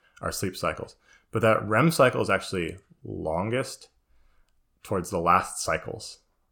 our sleep cycles but that rem cycle is actually longest towards the last cycles